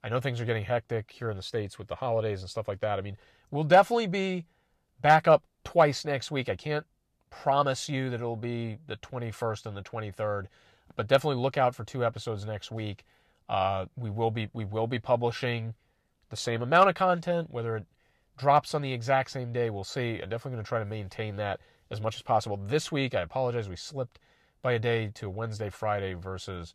i know things are getting hectic here in the states with the holidays and stuff like that i mean we'll definitely be back up twice next week i can't promise you that it'll be the 21st and the 23rd but definitely look out for two episodes next week uh, we will be we will be publishing the same amount of content whether it drops on the exact same day we'll see i'm definitely going to try to maintain that as much as possible this week i apologize we slipped by a day to Wednesday, Friday versus,